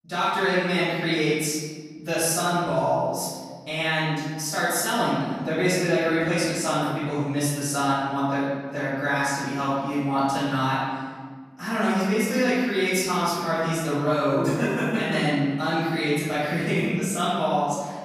Doctor Eggman creates the sun balls and starts selling them. They're basically like a replacement sun for people who miss the sun, want their their grass to be healthy, and want to not. I don't know, he's basically like creates Thomas McCarthy's The Road and then uncreates it by creating the sunballs.